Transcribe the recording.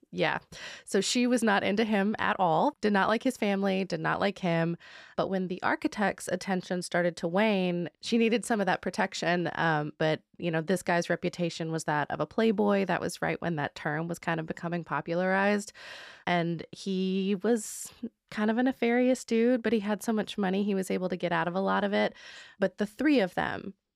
Yeah. So she was not into him at all, did not like his family, did not like him. But when the architect's attention started to wane, she needed some of that protection. Um, but, you know, this guy's reputation was that of a playboy. That was right when that term was kind of becoming popularized. And he was kind of a nefarious dude, but he had so much money, he was able to get out of a lot of it. But the three of them,